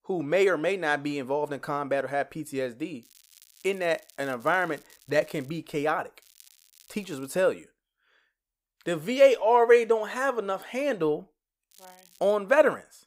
who may or may not be involved in combat or have PTSD in that an environment that can be chaotic. Teachers would tell you the VA already don't have enough handle right. on veterans.